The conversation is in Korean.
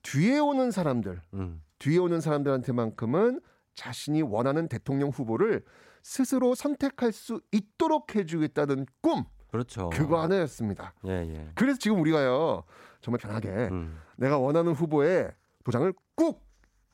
뒤에 오는 사람들, 음. 뒤에 오는 사람들한테만큼은 자신이 원하는 대통령 후보를 스스로 선택할 수 있도록 해주겠다는 꿈. 그렇죠. 그거 하나였습니다. 예예. 예. 그래서 지금 우리가요 정말 편하게 음. 내가 원하는 후보에 도장을 꾹